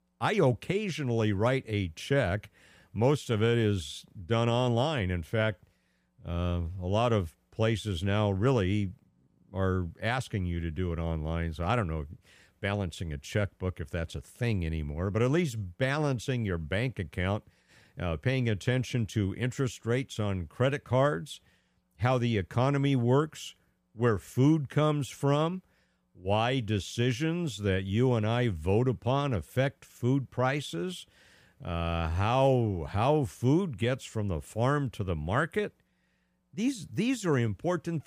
I occasionally write a check. Most of it is done online. In fact, uh, a lot of places now really are asking you to do it online. So I don't know balancing a checkbook if that's a thing anymore but at least balancing your bank account uh, paying attention to interest rates on credit cards how the economy works where food comes from why decisions that you and I vote upon affect food prices uh, how how food gets from the farm to the market these these are important